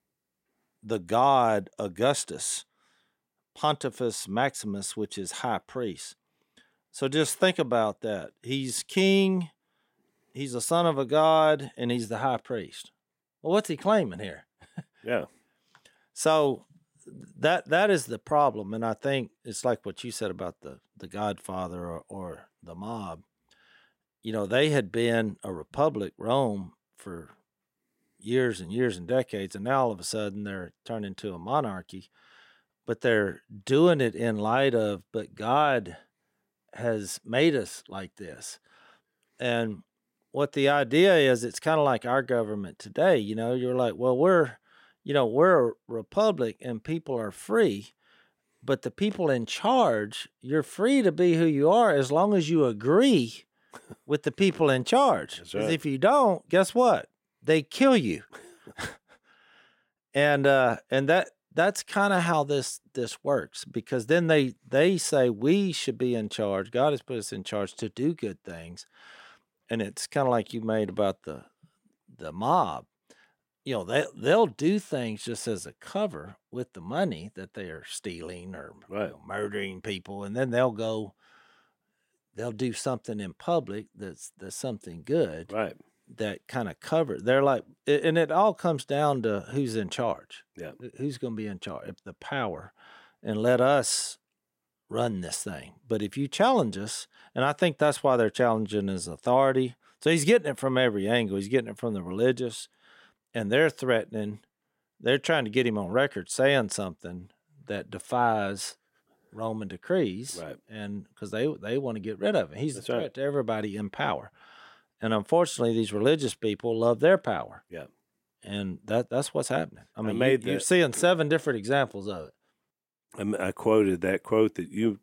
the god augustus pontifus maximus which is high priest so just think about that he's king he's the son of a god and he's the high priest well what's he claiming here yeah so that that is the problem and i think it's like what you said about the the godfather or, or the mob you know they had been a republic rome for years and years and decades and now all of a sudden they're turning to a monarchy but they're doing it in light of but god has made us like this and what the idea is it's kind of like our government today you know you're like well we're you know we're a republic and people are free, but the people in charge—you're free to be who you are as long as you agree with the people in charge. Right. If you don't, guess what? They kill you. and uh, and that that's kind of how this this works because then they they say we should be in charge. God has put us in charge to do good things, and it's kind of like you made about the the mob you know they they'll do things just as a cover with the money that they are stealing or right. you know, murdering people and then they'll go they'll do something in public that's that's something good right that kind of cover they're like it, and it all comes down to who's in charge yeah who's going to be in charge of the power and let us run this thing but if you challenge us and i think that's why they're challenging his authority so he's getting it from every angle he's getting it from the religious and they're threatening; they're trying to get him on record saying something that defies Roman decrees, right. and because they they want to get rid of him. He's that's a threat right. to everybody in power. And unfortunately, these religious people love their power. Yeah, and that that's what's happening. I mean, I made you, that, you're seeing seven different examples of it. I, mean, I quoted that quote that you